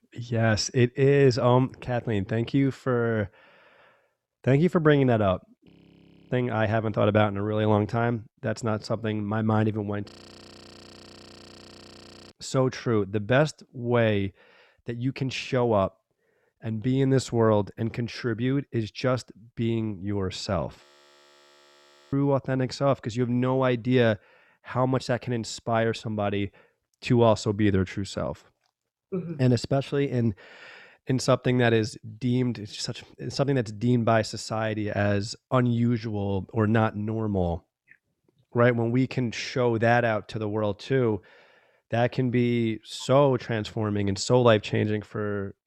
Yes, it is. Um, Kathleen, thank you for thank you for bringing that up because something I haven't thought about in a really long time. That's not something my mind even went so true. The best way that you can show up and be in this world and contribute is just being yourself. true authentic self because you have no idea how much that can inspire somebody to also be their true self mm-hmm. and especially in in something that is deemed it's such it's something that's deemed by society as unusual or not normal right when we can show that out to the world too that can be so transforming and so life changing for